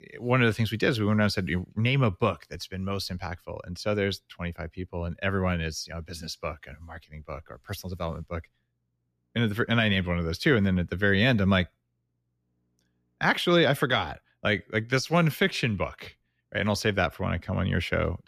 one of the things we did is we went around and said name a book that's been most impactful and so there's 25 people and everyone is you know a business book and a marketing book or a personal development book and, at the, and i named one of those too and then at the very end i'm like actually i forgot like like this one fiction book and I'll save that for when I come on your show